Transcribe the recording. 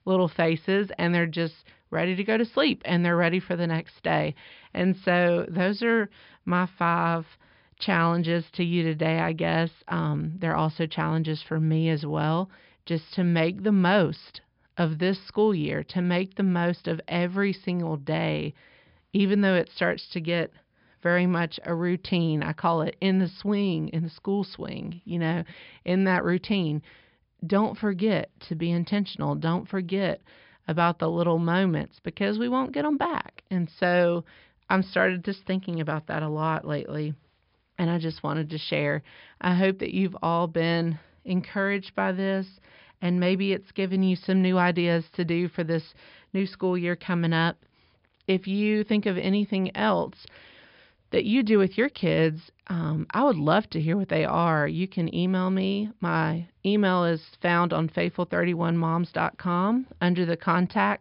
little faces, and they're just ready to go to sleep and they're ready for the next day. And so, those are my five challenges to you today, I guess. Um, they're also challenges for me as well, just to make the most of this school year, to make the most of every single day, even though it starts to get. Very much a routine. I call it in the swing, in the school swing, you know, in that routine. Don't forget to be intentional. Don't forget about the little moments because we won't get them back. And so I'm started just thinking about that a lot lately. And I just wanted to share. I hope that you've all been encouraged by this and maybe it's given you some new ideas to do for this new school year coming up. If you think of anything else, that you do with your kids, um, I would love to hear what they are. You can email me. My email is found on faithful31moms.com under the